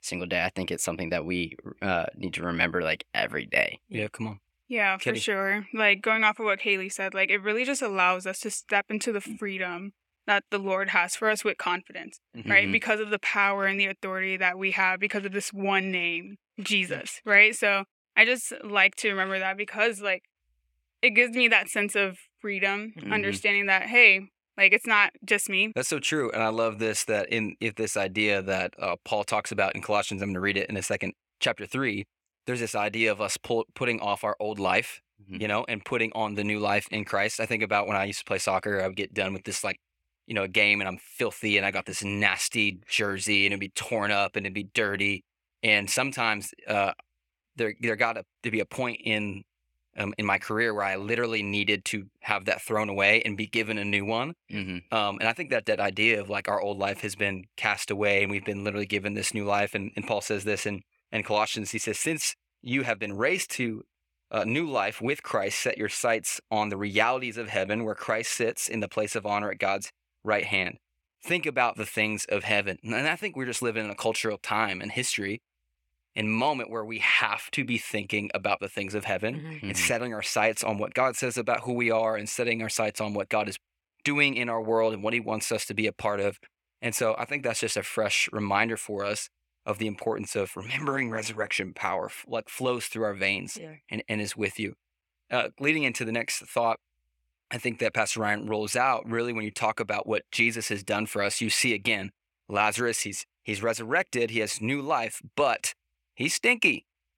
single day I think it's something that we uh need to remember like every day yeah come on yeah Katie. for sure like going off of what Haley said like it really just allows us to step into the freedom mm-hmm. That the Lord has for us with confidence, mm-hmm. right? Because of the power and the authority that we have, because of this one name, Jesus, right? So I just like to remember that because, like, it gives me that sense of freedom, mm-hmm. understanding that hey, like, it's not just me. That's so true, and I love this that in if this idea that uh, Paul talks about in Colossians, I'm going to read it in a second, chapter three. There's this idea of us pull, putting off our old life, mm-hmm. you know, and putting on the new life in Christ. I think about when I used to play soccer, I would get done with this like. You know, a game, and I'm filthy, and I got this nasty jersey, and it'd be torn up, and it'd be dirty. And sometimes uh, there there got to be a point in um, in my career where I literally needed to have that thrown away and be given a new one. Mm-hmm. Um, And I think that that idea of like our old life has been cast away, and we've been literally given this new life. And, and Paul says this, and in, in Colossians he says, "Since you have been raised to a new life with Christ, set your sights on the realities of heaven, where Christ sits in the place of honor at God's." Right hand. Think about the things of heaven. And I think we're just living in a cultural time and history and moment where we have to be thinking about the things of heaven mm-hmm. and setting our sights on what God says about who we are and setting our sights on what God is doing in our world and what He wants us to be a part of. And so I think that's just a fresh reminder for us of the importance of remembering resurrection power, like flows through our veins yeah. and, and is with you. Uh, leading into the next thought. I think that Pastor Ryan rolls out really when you talk about what Jesus has done for us, you see again, Lazarus, he's he's resurrected, he has new life, but he's stinky.